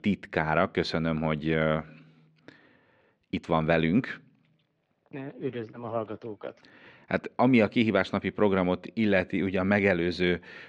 titkára. Köszönöm, hogy itt van velünk üdvözlöm a hallgatókat. Hát ami a kihívásnapi programot illeti, ugye a megelőző